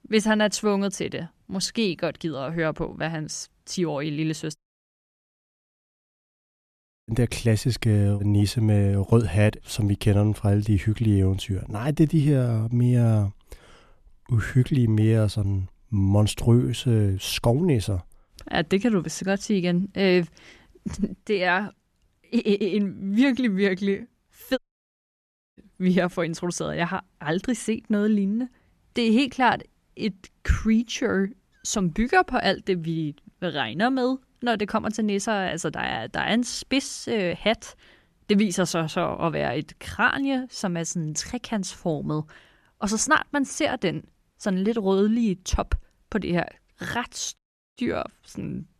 hvis han er tvunget til det, måske godt gider at høre på, hvad hans 10-årige lille søster den der klassiske nisse med rød hat, som vi kender den fra alle de hyggelige eventyr. Nej, det er de her mere uhyggelige, mere sådan monstrøse skovnisser. Ja, det kan du vist godt sige igen. Øh, det er en virkelig, virkelig fed vi har fået introduceret. Jeg har aldrig set noget lignende. Det er helt klart et creature, som bygger på alt det, vi regner med, når det kommer til nisser. Altså, der er, der er en spids, øh, hat. Det viser sig så, så at være et kranje, som er sådan trekantsformet. Og så snart man ser den sådan lidt rødlige top på det her ret store dyr, sådan